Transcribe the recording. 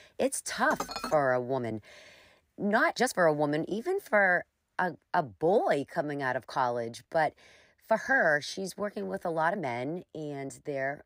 it's tough for a woman not just for a woman even for a, a boy coming out of college but for her, she's working with a lot of men and they're